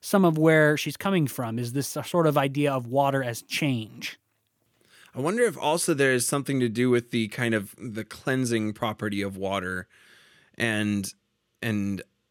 some of where she's coming from, is this sort of idea of water as change. i wonder if also there is something to do with the kind of the cleansing property of water and and